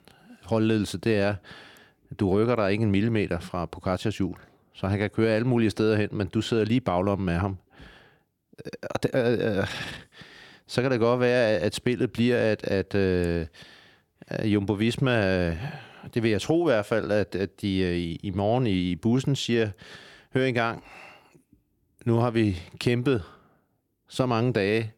holdledelse, det er, at du rykker dig ikke en millimeter fra Pocatia's hjul, så han kan køre alle mulige steder hen, men du sidder lige baglommen med ham. Og det øh, øh, så kan det godt være, at spillet bliver, at, at, at, at Jumbo Visma, det vil jeg tro i hvert fald, at, at de i, i morgen i bussen siger, hør en gang, nu har vi kæmpet så mange dage